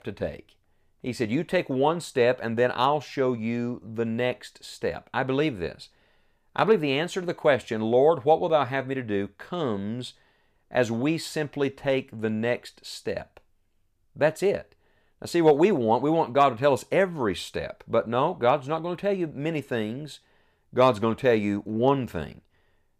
to take. He said, You take one step, and then I'll show you the next step. I believe this. I believe the answer to the question, Lord, what will thou have me to do, comes as we simply take the next step. That's it. Now, see what we want? We want God to tell us every step. But no, God's not going to tell you many things. God's going to tell you one thing.